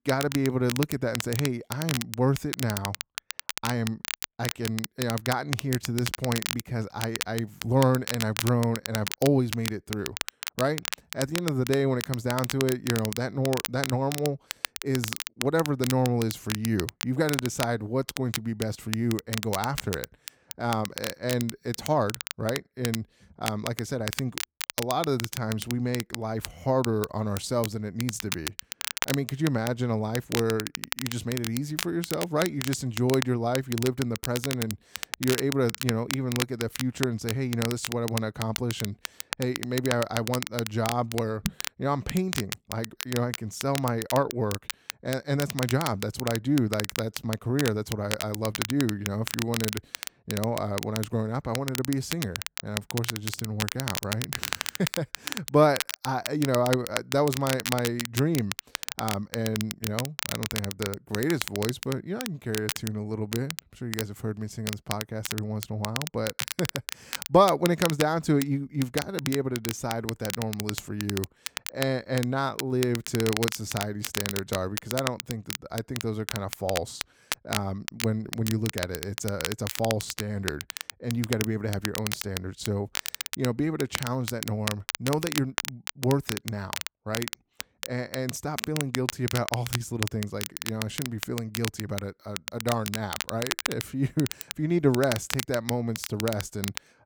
got to be able to look at that and say, hey I'm worth it now I am I can you know, I've gotten here to this point because I, I've learned and I've grown and I've always made it through. Right at the end of the day, when it comes down to it, you know that nor- that normal is whatever the normal is for you. You've got to decide what's going to be best for you and go after it. Um, and it's hard, right? And um, like I said, I think a lot of the times we make life harder on ourselves than it needs to be. I mean, could you imagine a life where you just made it easy for yourself, right? You just enjoyed your life. You lived in the present and you're able to, you know, even look at the future and say, hey, you know, this is what I want to accomplish. And hey, maybe I, I want a job where, you know, I'm painting. Like, you know, I can sell my artwork. And, and that's my job. That's what I do. Like, that's my career. That's what I, I love to do. You know, if you wanted, you know, uh, when I was growing up, I wanted to be a singer. And of course, it just didn't work out, right? but, I, you know, I that was my, my dream. Um, and you know, I don't think I have the greatest voice, but you know, I can carry a tune a little bit. I'm sure you guys have heard me sing on this podcast every once in a while. But, but when it comes down to it, you you've got to be able to decide what that normal is for you, and and not live to what society standards are. Because I don't think that I think those are kind of false. Um, when when you look at it, it's a it's a false standard, and you've got to be able to have your own standards. So, you know, be able to challenge that norm. Know that you're worth it now, right? and stop feeling guilty about all these little things like you know i shouldn't be feeling guilty about a, a, a darn nap right if you if you need to rest take that moments to rest and